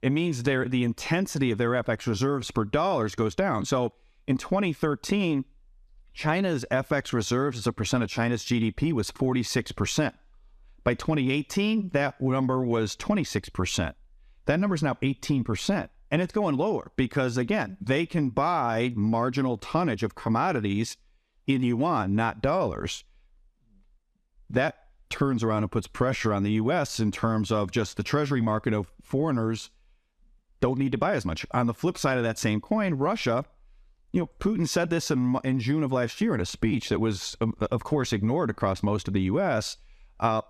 It means the intensity of their FX reserves per dollars goes down. So in 2013, China's FX reserves as a percent of China's GDP was 46%. By 2018, that number was 26%. That number is now 18%. And it's going lower because again, they can buy marginal tonnage of commodities in yuan, not dollars. That turns around and puts pressure on the U.S. in terms of just the Treasury market. Of foreigners, don't need to buy as much. On the flip side of that same coin, Russia, you know, Putin said this in, in June of last year in a speech that was, of course, ignored across most of the U.S. Uh,